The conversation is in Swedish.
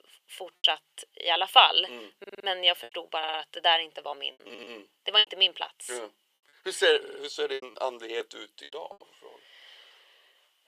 fortsatt i alla fall. Mm. Men jag förstod bara att det där inte var min. Mm. Det var inte min plats. Mm. Hur, ser, hur ser din andlighet ut idag? Om man